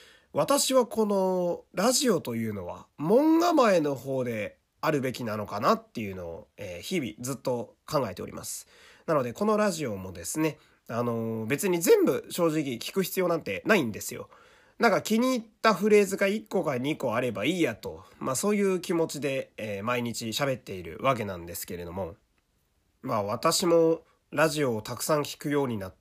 私はこのラジオというのは門構えの方であるべきなのかなっていうのを日々ずっと考えておりますなのでこのラジオもですねあの別に全部正直聞く必要なんてないんですよなんか気に入ったフレーズが1個か2個あればいいやと。まあそういう気持ちで毎日喋っているわけなんですけれども。まあ私もラジオをたくさん聞くようにな